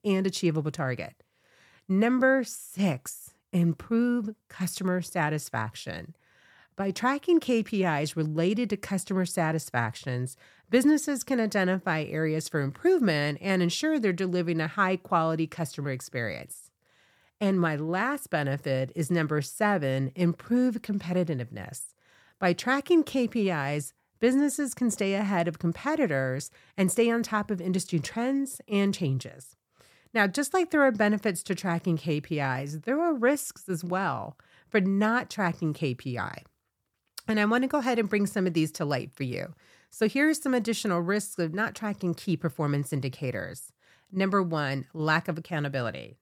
and achievable targets. Number six, improve customer satisfaction. By tracking KPIs related to customer satisfactions, businesses can identify areas for improvement and ensure they're delivering a high quality customer experience. And my last benefit is number seven, improve competitiveness. By tracking KPIs, businesses can stay ahead of competitors and stay on top of industry trends and changes. Now, just like there are benefits to tracking KPIs, there are risks as well for not tracking KPI and i want to go ahead and bring some of these to light for you so here are some additional risks of not tracking key performance indicators number one lack of accountability